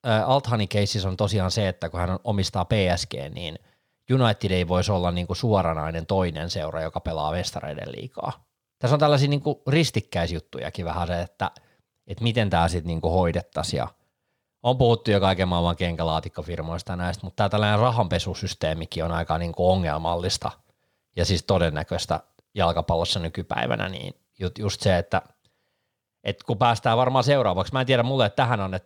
Althani Cases on tosiaan se, että kun hän on, omistaa PSG, niin United ei voisi olla niin kuin suoranainen toinen seura, joka pelaa mestareiden liikaa. Tässä on tällaisia niin ristikkäisjuttuja, vähän se, että, että, että, miten tämä sitten niin hoidettaisiin on puhuttu jo kaiken maailman kenkälaatikkofirmoista ja näistä, mutta tämä tällainen rahanpesusysteemikin on aika niin ongelmallista ja siis todennäköistä jalkapallossa nykypäivänä, niin just se, että et kun päästään varmaan seuraavaksi, mä en tiedä mulle, että tähän on